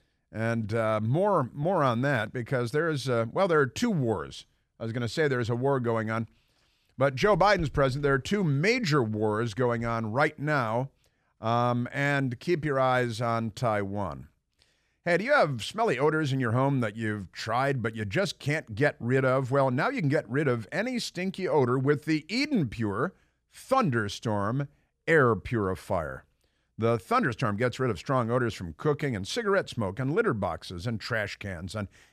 and uh, more, more on that because there's uh, well there are two wars i was going to say there's a war going on but Joe Biden's president. There are two major wars going on right now. Um, and keep your eyes on Taiwan. Hey, do you have smelly odors in your home that you've tried but you just can't get rid of? Well, now you can get rid of any stinky odor with the Eden Pure Thunderstorm Air Purifier. The thunderstorm gets rid of strong odors from cooking and cigarette smoke and litter boxes and trash cans. And